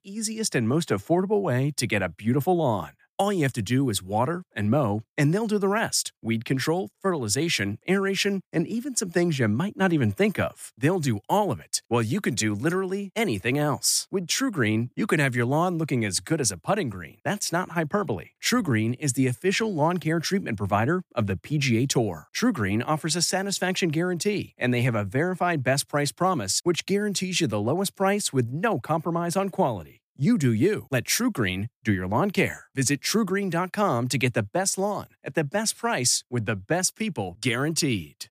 easiest and most affordable way to get a beautiful lawn all you have to do is water and mow and they'll do the rest weed control fertilization aeration and even some things you might not even think of they'll do all of it while well, you could do literally anything else with truegreen you can have your lawn looking as good as a putting green that's not hyperbole True Green is the official lawn care treatment provider of the pga tour True Green offers a satisfaction guarantee and they have a verified best price promise which guarantees you the lowest price with no compromise on quality you do you. Let TrueGreen do your lawn care. Visit truegreen.com to get the best lawn at the best price with the best people guaranteed.